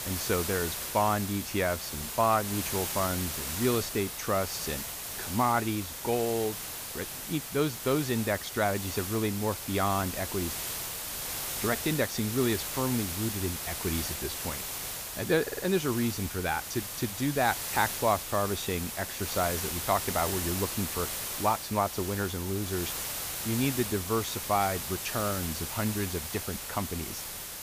And so there's bond ETFs and bond mutual funds and real estate trusts and commodities, gold, right? those those index strategies have really morphed beyond equities. Direct indexing really is firmly rooted in equities at this point. And, there, and there's a reason for that. to to do that tax loss harvesting exercise that we talked about where you're looking for, lots and lots of winners and losers you need the diversified returns of hundreds of different companies